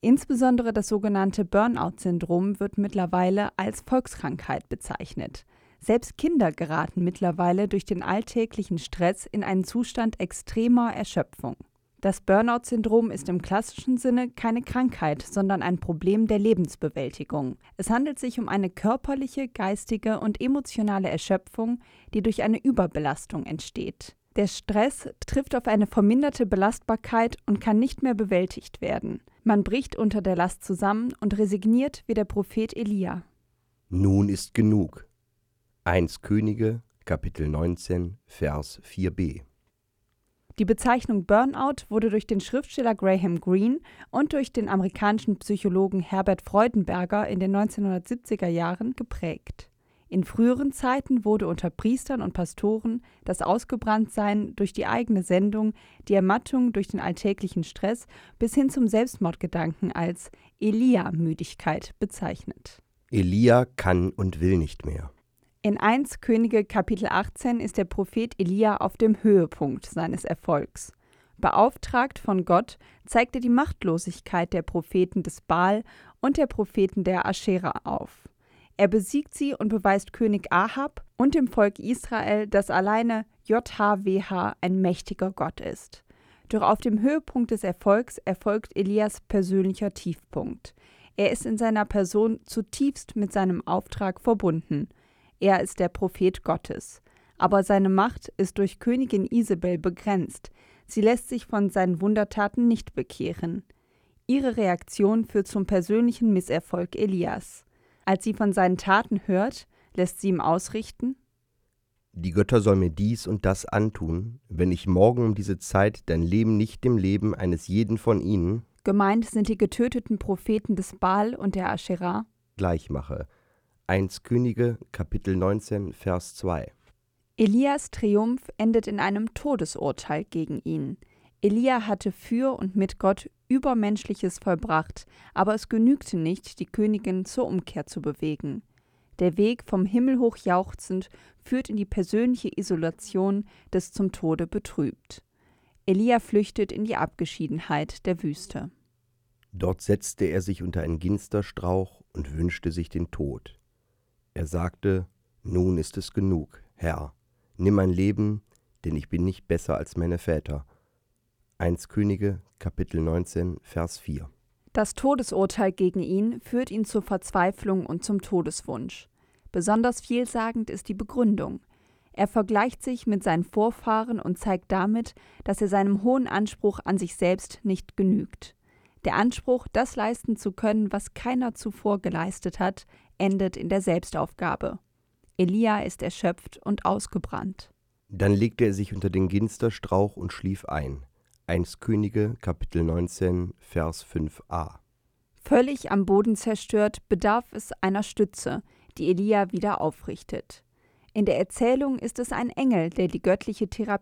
Insbesondere das sogenannte Burnout-Syndrom wird mittlerweile als Volkskrankheit bezeichnet. Selbst Kinder geraten mittlerweile durch den alltäglichen Stress in einen Zustand extremer Erschöpfung. Das Burnout-Syndrom ist im klassischen Sinne keine Krankheit, sondern ein Problem der Lebensbewältigung. Es handelt sich um eine körperliche, geistige und emotionale Erschöpfung, die durch eine Überbelastung entsteht. Der Stress trifft auf eine verminderte Belastbarkeit und kann nicht mehr bewältigt werden. Man bricht unter der Last zusammen und resigniert wie der Prophet Elia. Nun ist genug. 1 Könige, Kapitel 19, Vers 4b. Die Bezeichnung Burnout wurde durch den Schriftsteller Graham Greene und durch den amerikanischen Psychologen Herbert Freudenberger in den 1970er Jahren geprägt. In früheren Zeiten wurde unter Priestern und Pastoren das Ausgebranntsein durch die eigene Sendung, die Ermattung durch den alltäglichen Stress bis hin zum Selbstmordgedanken als Elia-Müdigkeit bezeichnet. Elia kann und will nicht mehr. In 1 Könige Kapitel 18 ist der Prophet Elia auf dem Höhepunkt seines Erfolgs. Beauftragt von Gott zeigt er die Machtlosigkeit der Propheten des Baal und der Propheten der Aschera auf. Er besiegt sie und beweist König Ahab und dem Volk Israel, dass alleine J.H.W.H. ein mächtiger Gott ist. Doch auf dem Höhepunkt des Erfolgs erfolgt Elias persönlicher Tiefpunkt. Er ist in seiner Person zutiefst mit seinem Auftrag verbunden. Er ist der Prophet Gottes. Aber seine Macht ist durch Königin Isabel begrenzt. Sie lässt sich von seinen Wundertaten nicht bekehren. Ihre Reaktion führt zum persönlichen Misserfolg Elias. Als sie von seinen Taten hört, lässt sie ihm ausrichten, die Götter sollen mir dies und das antun, wenn ich morgen um diese Zeit dein Leben nicht dem Leben eines jeden von ihnen, gemeint sind die getöteten Propheten des Baal und der Aschera, gleich mache. 1. Könige, Kapitel 19, Vers 2 Elias' Triumph endet in einem Todesurteil gegen ihn. Elia hatte für und mit Gott Übermenschliches vollbracht, aber es genügte nicht, die Königin zur Umkehr zu bewegen. Der Weg vom Himmel hochjauchzend führt in die persönliche Isolation des zum Tode betrübt. Elia flüchtet in die Abgeschiedenheit der Wüste. Dort setzte er sich unter einen Ginsterstrauch und wünschte sich den Tod. Er sagte Nun ist es genug, Herr, nimm mein Leben, denn ich bin nicht besser als meine Väter. 1 Könige, Kapitel 19, Vers 4 Das Todesurteil gegen ihn führt ihn zur Verzweiflung und zum Todeswunsch. Besonders vielsagend ist die Begründung. Er vergleicht sich mit seinen Vorfahren und zeigt damit, dass er seinem hohen Anspruch an sich selbst nicht genügt. Der Anspruch, das leisten zu können, was keiner zuvor geleistet hat, endet in der Selbstaufgabe. Elia ist erschöpft und ausgebrannt. Dann legte er sich unter den Ginsterstrauch und schlief ein. 1 Könige, Kapitel 19, Vers 5a Völlig am Boden zerstört, bedarf es einer Stütze, die Elia wieder aufrichtet. In der Erzählung ist es ein Engel, der die göttliche